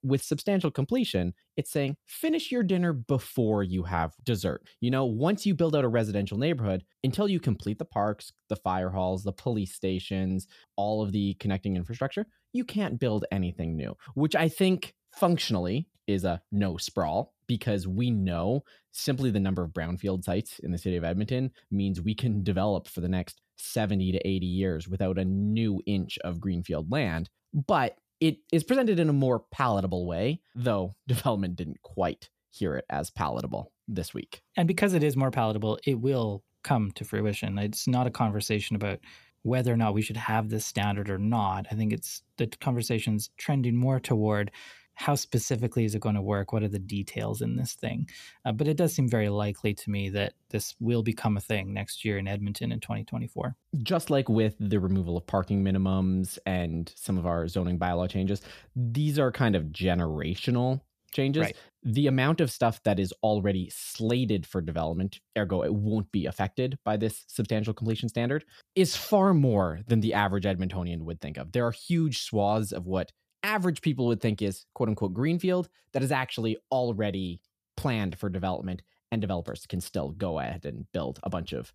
with substantial completion, it's saying finish your dinner before you have dessert. You know, once you build out a residential neighborhood until you complete the parks, the fire halls, the police stations, all of the connecting infrastructure, you can't build anything new, which i think functionally is a no sprawl because we know simply the number of brownfield sites in the city of Edmonton means we can develop for the next 70 to 80 years without a new inch of greenfield land. But it is presented in a more palatable way, though development didn't quite hear it as palatable this week. And because it is more palatable, it will come to fruition. It's not a conversation about whether or not we should have this standard or not. I think it's the conversation's trending more toward. How specifically is it going to work? What are the details in this thing? Uh, but it does seem very likely to me that this will become a thing next year in Edmonton in 2024. Just like with the removal of parking minimums and some of our zoning bylaw changes, these are kind of generational changes. Right. The amount of stuff that is already slated for development, ergo, it won't be affected by this substantial completion standard, is far more than the average Edmontonian would think of. There are huge swaths of what Average people would think is "quote unquote" greenfield that is actually already planned for development, and developers can still go ahead and build a bunch of